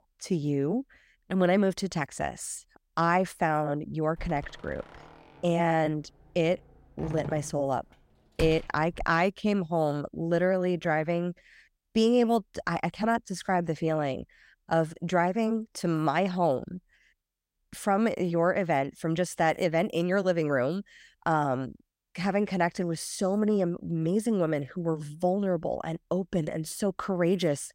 to you and when I moved to Texas, I found your Connect Group, and it lit my soul up. It, I, I came home literally driving, being able—I I cannot describe the feeling of driving to my home from your event, from just that event in your living room, um, having connected with so many amazing women who were vulnerable and open and so courageous